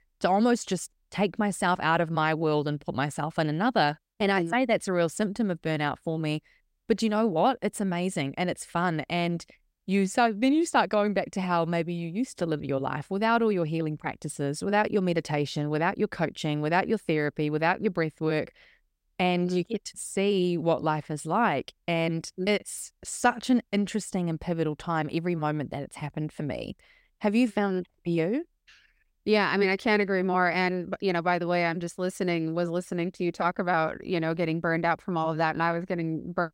To almost just take myself out of my world and put myself in another. And Mm. I say that's a real symptom of burnout for me. But you know what? It's amazing and it's fun. And you, so then you start going back to how maybe you used to live your life without all your healing practices, without your meditation, without your coaching, without your therapy, without your breath work. And you You get to see what life is like. And Mm. it's such an interesting and pivotal time every moment that it's happened for me. Have you found you? yeah i mean i can't agree more and you know by the way i'm just listening was listening to you talk about you know getting burned out from all of that and i was getting